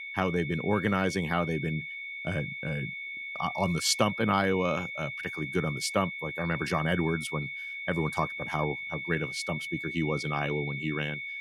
how they've been organizing, how they've been uh, uh, on the stump in Iowa, uh, particularly good on the stump? Like I remember John Edwards when everyone talked about how how great of a stump speaker he was in Iowa when he ran